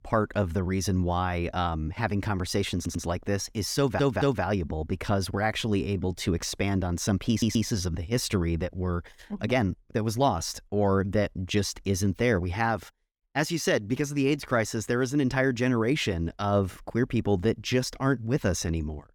part of the reason why um, having conversations like this is so valuable because we're actually able to expand on some pieces of the history that were mm-hmm. again that was lost or that just isn't there we have as you said, because of the AIDS crisis, there is an entire generation of queer people that just aren't with us anymore.